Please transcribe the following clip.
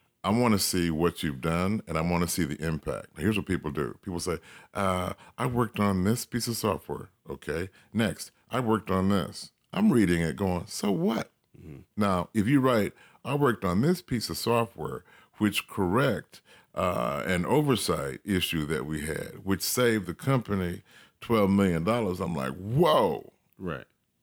I want to see what you've done, and I want to see the impact. Here is what people do: people say, uh, "I worked on this piece of software." Okay, next, I worked on this. I am reading it, going, "So what?" Mm-hmm. Now, if you write, "I worked on this piece of software," which correct. Uh, an oversight issue that we had, which saved the company $12 million. I'm like, whoa. Right.